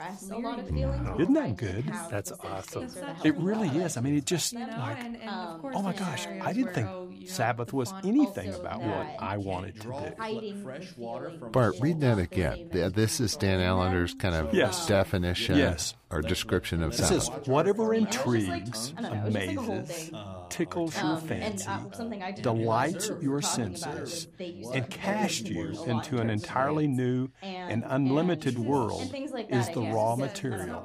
Wow. Isn't that good? That's awesome. It really is. I mean, it just like, oh my gosh, I didn't think Sabbath was anything about what I wanted to do. Bart, read that again. This is Dan Allender's kind of yes. definition yes. or description of Sabbath. It says, whatever intrigues, amazes, tickles your fancy, delights your senses, and casts you into an entirely new and unlimited world. Is the raw material